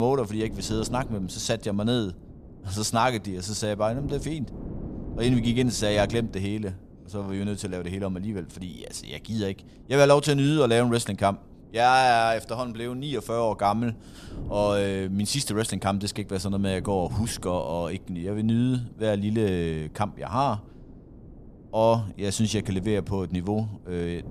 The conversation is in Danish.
fordi jeg ikke vil sidde og snakke med dem. Så satte jeg mig ned, og så snakkede de, og så sagde jeg bare, jamen det er fint. Og inden vi gik ind, så sagde jeg, jeg har glemt det hele. Og så var vi jo nødt til at lave det hele om alligevel, fordi altså, jeg gider ikke. Jeg vil have lov til at nyde og lave en wrestlingkamp. Jeg er efterhånden blevet 49 år gammel, og øh, min sidste wrestlingkamp, det skal ikke være sådan noget med, at jeg går og husker og ikke... Jeg vil nyde hver lille kamp, jeg har. Og jeg synes, jeg kan levere på et niveau. Øh,